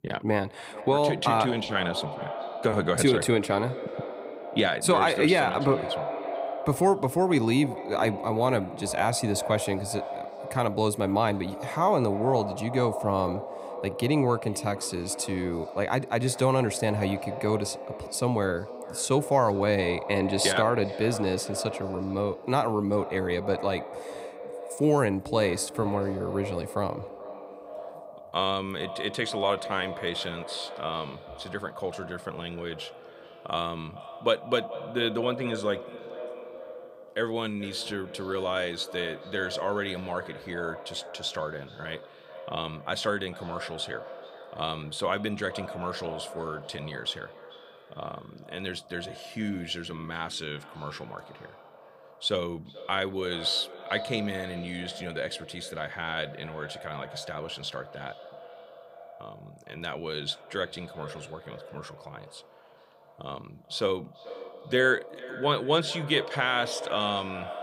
Yeah. Man. Well, or two, two, two uh, in China, something like Go ahead. Go ahead. Two, two in China. Yeah. So there's, I, there's I yeah. But as well. Before before we leave, I, I want to just ask you this question because it, it kind of blows my mind. But how in the world did you go from like getting work in Texas to like, I, I just don't understand how you could go to a, somewhere so far away and just yeah. start a business in such a remote, not a remote area, but like, Foreign place from where you're originally from. Um, it, it takes a lot of time, patience. Um, it's a different culture, different language. Um, but but the the one thing is like everyone needs to to realize that there's already a market here to to start in. Right. Um, I started in commercials here, um, so I've been directing commercials for ten years here, um, and there's there's a huge there's a massive commercial market here so i was i came in and used you know the expertise that i had in order to kind of like establish and start that um, and that was directing commercials working with commercial clients um, so there w- once you get past um,